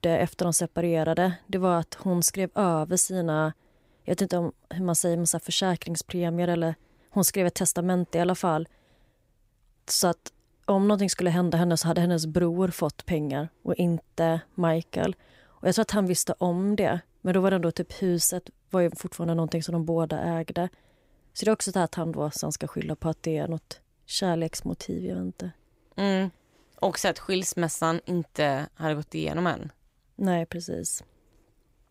efter de separerade det var att hon skrev över sina jag vet inte om hur man säger, men så här försäkringspremier eller... Hon skrev ett testamente i alla fall. Så att om någonting skulle hända henne så hade hennes bror fått pengar och inte Michael. Och Jag tror att han visste om det, men då då var det ändå typ huset var ju fortfarande någonting som de båda ägde. Så det är också det här att han då ska skylla på att det är något kärleksmotiv. Mm. Och att skilsmässan inte hade gått igenom än. Nej, precis.